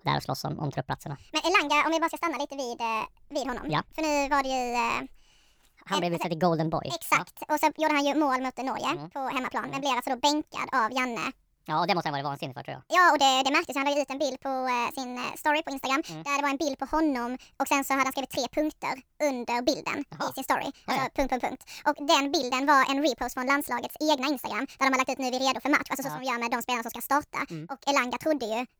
där och slåss om, om truppplatserna. Men Elanga, om vi bara ska stanna lite vid, eh, vid honom ja. För nu var det ju eh, Han en, blev utsedd alltså, i golden boy Exakt, ja. och så gjorde han ju mål mot Norge mm. på hemmaplan mm. Men blir alltså då bänkad av Janne Ja, och det måste han varit vansinnig för tror jag. Ja, och det, det märkte sig Han la ut en bild på sin story på Instagram. Mm. Där det var en bild på honom och sen så hade han skrivit tre punkter under bilden Aha. i sin story. Alltså ja, ja. punkt, punkt, punkt. Och den bilden var en repost från landslagets egna Instagram. Där de har lagt ut nu vi är redo för match. Alltså så ja. som de gör med de spelarna som ska starta. Mm. Och Elanga trodde ju